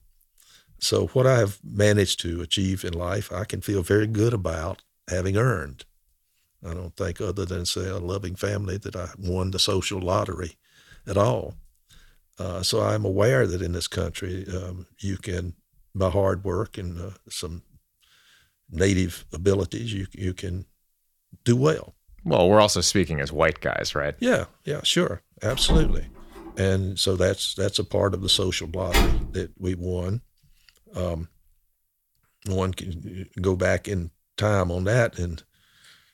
So, what I've managed to achieve in life, I can feel very good about having earned. I don't think, other than say, a loving family, that I won the social lottery, at all. Uh, So I'm aware that in this country, um, you can, by hard work and uh, some, native abilities, you you can, do well. Well, we're also speaking as white guys, right? Yeah, yeah, sure, absolutely, and so that's that's a part of the social lottery that we won. Um, One can go back in time on that and.